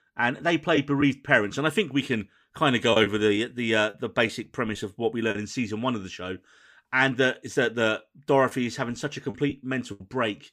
and they play bereaved parents. And I think we can kind of go over the the uh, the basic premise of what we learned in season one of the show. And it's that, is that the Dorothy is having such a complete mental break,